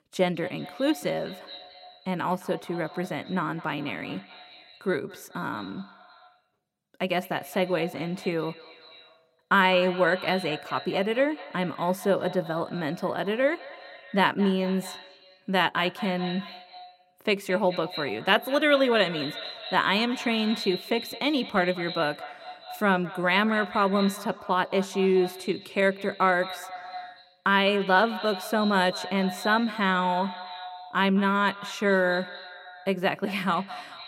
gender inclusive and also to represent non-binary groups um, i guess that segues into i work as a copy editor i'm also a developmental editor that means that i can fix your whole book for you that's literally what it means that i am trained to fix any part of your book from grammar problems to plot issues to character arcs i love books so much and somehow i'm not sure exactly how